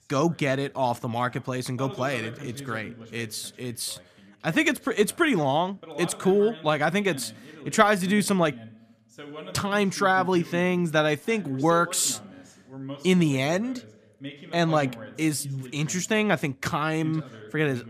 go get it off the marketplace and go play it. it it's great. It's it's I think it's pr- it's pretty long. It's cool. Like I think it's it tries to do some like time y things that I think works in the end and like is interesting. I think Kaim, forget his